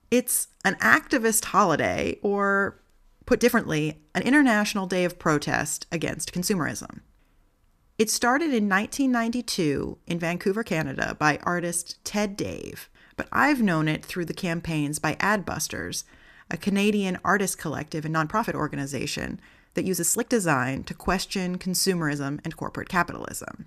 It's an activist holiday, or put differently, an international day of protest against consumerism. It started in 1992 in Vancouver, Canada, by artist Ted Dave, but I've known it through the campaigns by Adbusters, a Canadian artist collective and nonprofit organization that uses slick design to question consumerism and corporate capitalism.